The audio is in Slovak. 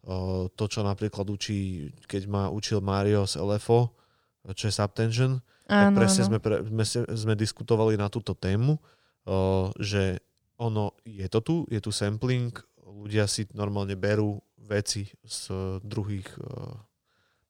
to, čo napríklad učí, keď ma učil Marios z LFO, čo je Subtention, tak presne sme, pre, sme, sme diskutovali na túto tému, Uh, že ono je to tu, je tu sampling, ľudia si normálne berú veci z uh, druhých uh,